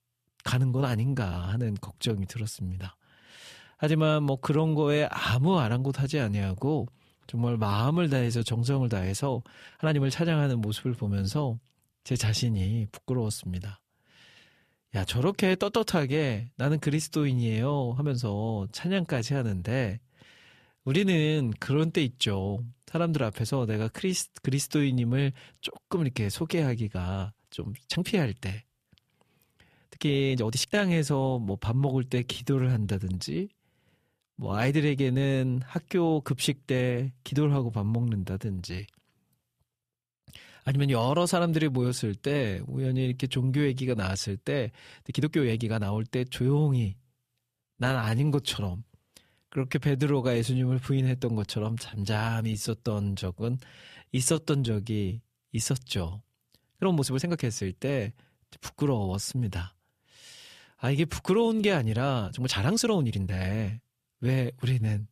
가는 건 아닌가 하는 걱정이 들었습니다. 하지만 뭐 그런 거에 아무 아랑곳하지 아니하고. 정말 마음을 다해서 정성을 다해서 하나님을 찬양하는 모습을 보면서 제 자신이 부끄러웠습니다. 야 저렇게 떳떳하게 나는 그리스도인이에요 하면서 찬양까지 하는데 우리는 그런 때 있죠. 사람들 앞에서 내가 그리스도인님을 조금 이렇게 소개하기가 좀 창피할 때 특히 이제 어디 식당에서 뭐밥 먹을 때 기도를 한다든지. 뭐 아이들에게는 학교 급식 때 기도를 하고 밥 먹는다든지 아니면 여러 사람들이 모였을 때 우연히 이렇게 종교 얘기가 나왔을 때 기독교 얘기가 나올 때 조용히 난 아닌 것처럼 그렇게 베드로가 예수님을 부인했던 것처럼 잠잠히 있었던 적은 있었던 적이 있었죠 그런 모습을 생각했을 때 부끄러웠습니다. 아, 이게 부끄러운 게 아니라 정말 자랑스러운 일인데 왜 우리는